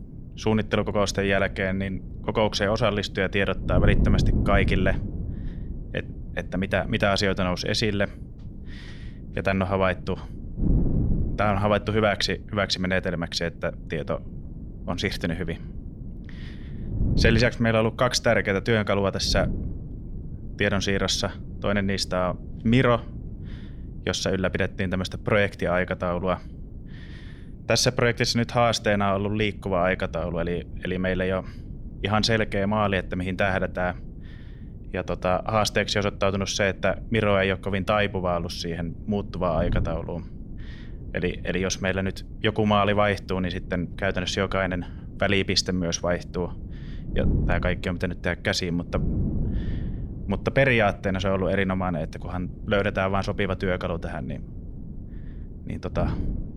suunnittelukokousten jälkeen, niin kokoukseen osallistuja tiedottaa välittömästi kaikille, et, että mitä, mitä asioita nousi esille. Ja tän on havaittu tämä on havaittu hyväksi, hyväksi, menetelmäksi, että tieto on siirtynyt hyvin. Sen lisäksi meillä on ollut kaksi tärkeää työkalua tässä tiedonsiirrossa. Toinen niistä on Miro, jossa ylläpidettiin tämmöistä projektiaikataulua. Tässä projektissa nyt haasteena on ollut liikkuva aikataulu, eli, eli meillä ei ole ihan selkeä maali, että mihin tähdätään. Ja tota, haasteeksi on osoittautunut se, että Miro ei ole kovin taipuvaa ollut siihen muuttuvaan aikatauluun. Eli, eli jos meillä nyt joku maali vaihtuu, niin sitten käytännössä jokainen välipiste myös vaihtuu, ja tämä kaikki on pitänyt tehdä käsiin. Mutta, mutta periaatteena se on ollut erinomainen, että kunhan löydetään vain sopiva työkalu tähän, niin, niin tota,